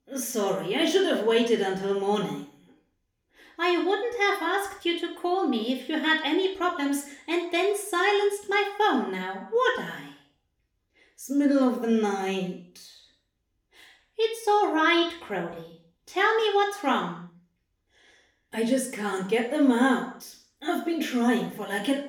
sorry i should have waited until morning i wouldn't have asked you to call me if you had any problems and then silenced my phone now would i it's middle of the night. it's all right crowley tell me what's wrong i just can't get them out i've been trying for like an